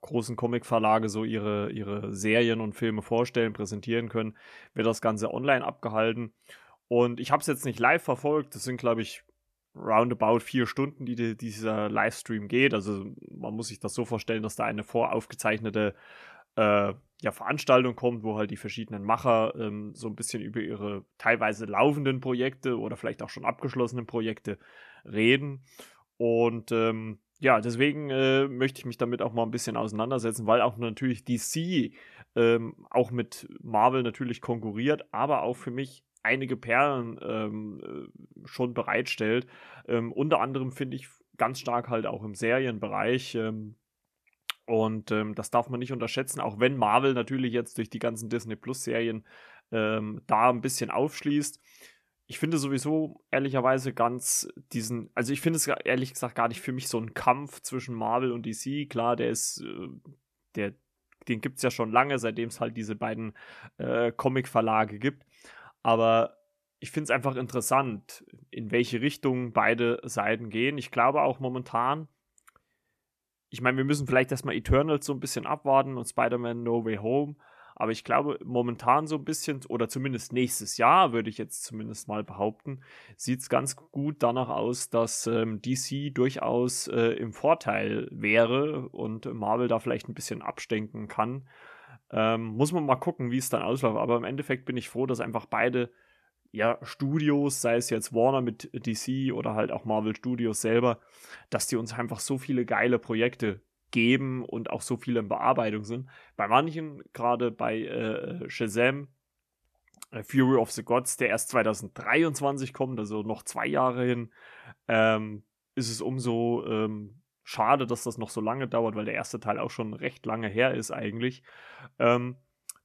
großen Comicverlage so ihre, ihre Serien und Filme vorstellen, präsentieren können, wird das Ganze online abgehalten. Und ich habe es jetzt nicht live verfolgt. Das sind, glaube ich, roundabout vier Stunden, die de, dieser Livestream geht. Also, man muss sich das so vorstellen, dass da eine voraufgezeichnete äh, ja, Veranstaltung kommt, wo halt die verschiedenen Macher ähm, so ein bisschen über ihre teilweise laufenden Projekte oder vielleicht auch schon abgeschlossenen Projekte reden. Und ähm, ja, deswegen äh, möchte ich mich damit auch mal ein bisschen auseinandersetzen, weil auch natürlich DC ähm, auch mit Marvel natürlich konkurriert, aber auch für mich einige Perlen ähm, schon bereitstellt. Ähm, unter anderem finde ich ganz stark halt auch im Serienbereich. Ähm, und ähm, das darf man nicht unterschätzen, auch wenn Marvel natürlich jetzt durch die ganzen Disney Plus-Serien ähm, da ein bisschen aufschließt. Ich finde sowieso ehrlicherweise ganz diesen, also ich finde es ehrlich gesagt gar nicht für mich so ein Kampf zwischen Marvel und DC. Klar, der ist, äh, der, den gibt es ja schon lange, seitdem es halt diese beiden äh, Comic-Verlage gibt. Aber ich finde es einfach interessant, in welche Richtung beide Seiten gehen. Ich glaube auch momentan, ich meine, wir müssen vielleicht erstmal Eternals so ein bisschen abwarten und Spider-Man No Way Home. Aber ich glaube momentan so ein bisschen, oder zumindest nächstes Jahr würde ich jetzt zumindest mal behaupten, sieht es ganz gut danach aus, dass äh, DC durchaus äh, im Vorteil wäre und Marvel da vielleicht ein bisschen abstenken kann. Ähm, muss man mal gucken, wie es dann ausläuft. Aber im Endeffekt bin ich froh, dass einfach beide ja, Studios, sei es jetzt Warner mit DC oder halt auch Marvel Studios selber, dass die uns einfach so viele geile Projekte geben und auch so viele in Bearbeitung sind. Bei manchen, gerade bei äh, Shazam, Fury of the Gods, der erst 2023 kommt, also noch zwei Jahre hin, ähm, ist es umso... Ähm, Schade, dass das noch so lange dauert, weil der erste Teil auch schon recht lange her ist eigentlich. Ähm,